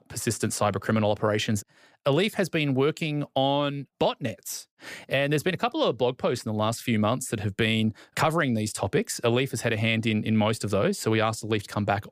persistent cyber criminal operations. Alif has been working on botnets. And there's been a couple of blog posts in the last few months that have been covering these topics. Alif has had a hand in, in most of those. So we asked Alif to come back